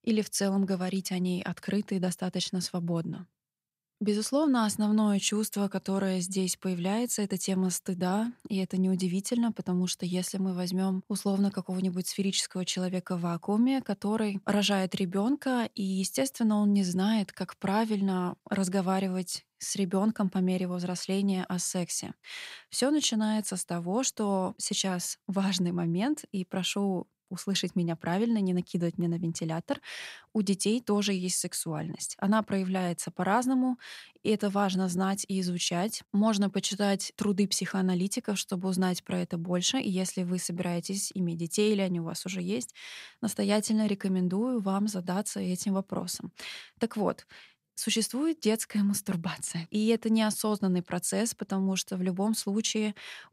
или в целом говорить о ней открыто и достаточно свободно. Безусловно, основное чувство, которое здесь появляется, это тема стыда, и это неудивительно, потому что если мы возьмем условно какого-нибудь сферического человека в вакууме, который рожает ребенка, и, естественно, он не знает, как правильно разговаривать с ребенком по мере его взросления о сексе. Все начинается с того, что сейчас важный момент, и прошу услышать меня правильно, не накидывать мне на вентилятор. У детей тоже есть сексуальность. Она проявляется по-разному, и это важно знать и изучать. Можно почитать труды психоаналитиков, чтобы узнать про это больше. И если вы собираетесь иметь детей, или они у вас уже есть, настоятельно рекомендую вам задаться этим вопросом. Так вот, Существует детская мастурбация. И это неосознанный процесс, потому что в любом случае